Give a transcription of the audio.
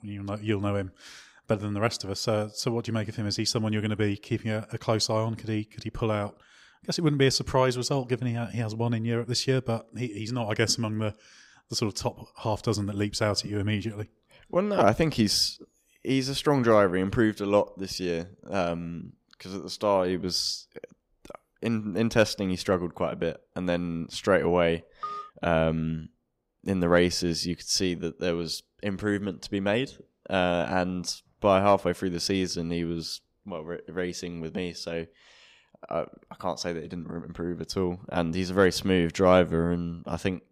You know, you'll know him better than the rest of us. So, so what do you make of him? Is he someone you are going to be keeping a, a close eye on? Could he could he pull out? I guess it wouldn't be a surprise result given he, ha- he has one in Europe this year. But he, he's not, I guess, among the, the sort of top half dozen that leaps out at you immediately. Well, no, I think he's he's a strong driver. He improved a lot this year because um, at the start he was in in testing. He struggled quite a bit, and then straight away. Um, in the races, you could see that there was improvement to be made. Uh, and by halfway through the season, he was well r- racing with me. So I, I can't say that he didn't improve at all. And he's a very smooth driver, and I think